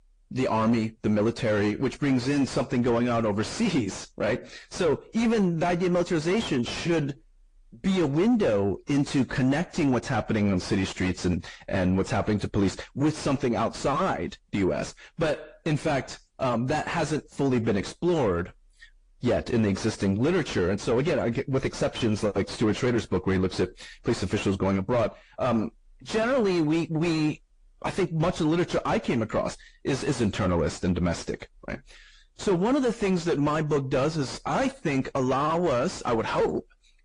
the army the military which brings in something going on overseas right so even the idea of militarization should be a window into connecting what's happening on city streets and and what's happening to police with something outside the U.S. But in fact, um, that hasn't fully been explored yet in the existing literature. And so, again, with exceptions like Stuart Schrader's book, where he looks at police officials going abroad, um, generally we we I think much of the literature I came across is is internalist and domestic. right? So one of the things that my book does is I think allow us I would hope.